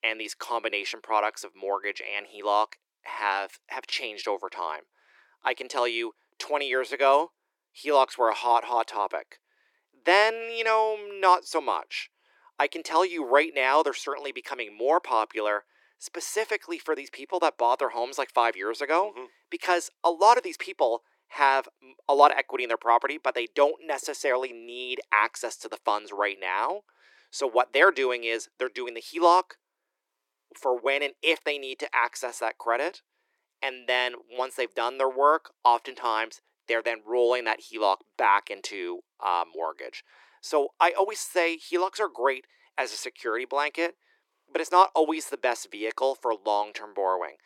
and these combination products of mortgage and HELOC have have changed over time. I can tell you, twenty years ago, HELOCs were a hot, hot topic. Then, you know, not so much. I can tell you right now they're certainly becoming more popular specifically for these people that bought their homes like 5 years ago mm-hmm. because a lot of these people have a lot of equity in their property but they don't necessarily need access to the funds right now. So what they're doing is they're doing the HELOC for when and if they need to access that credit and then once they've done their work, oftentimes they're then rolling that HELOC back into a uh, mortgage. So, I always say HELOCs are great as a security blanket, but it's not always the best vehicle for long term borrowing.